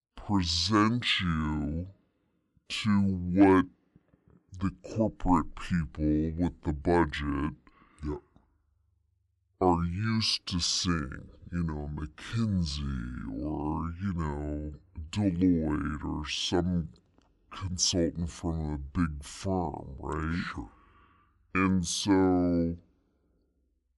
present you to what. The corporate people with the budget yep. are used to seeing, you know, McKinsey or, you know, Deloitte or some consultant from a big firm, right? Sure. And so